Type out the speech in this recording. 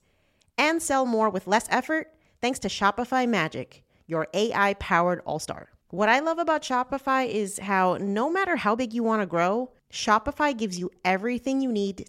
And sell more with less effort thanks to Shopify Magic, your AI powered all star. What I love about Shopify is how, no matter how big you want to grow, Shopify gives you everything you need